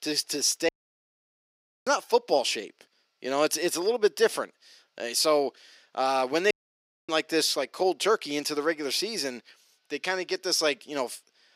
to, to stay not football shape. You know, it's it's a little bit different. So uh, when they like this, like cold turkey, into the regular season, they kind of get this like you know, uh,